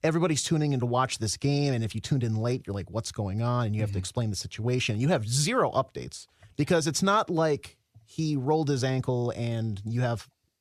everybody's tuning in to watch this game and if you tuned in late you're like what's going on and you mm-hmm. have to explain the situation you have zero updates because it's not like he rolled his ankle and you have